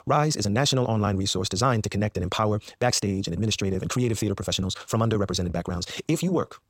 Rise is a national online resource designed to connect and empower backstage and administrative and creative theater professionals from underrepresented backgrounds. If you work